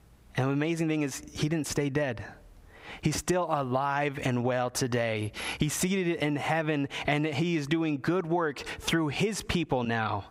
And the amazing thing is, he didn't stay dead. He's still alive and well today. He's seated in heaven and he is doing good work through his people now.